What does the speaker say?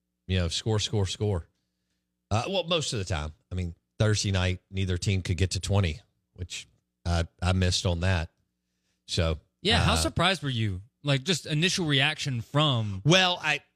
you know. Score, score, score. Uh, well, most of the time. I mean, Thursday night, neither team could get to twenty, which I I missed on that. So yeah, uh, how surprised were you? Like, just initial reaction from? Well, I